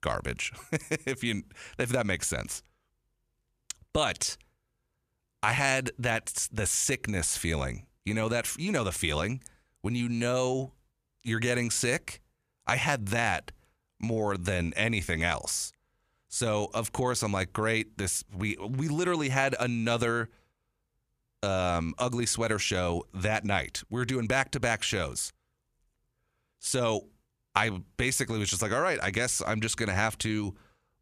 garbage if, you, if that makes sense but i had that the sickness feeling you know that you know the feeling when you know you're getting sick i had that more than anything else so of course i'm like great this we, we literally had another um, ugly sweater show that night we were doing back-to-back shows so i basically was just like all right i guess i'm just going to have to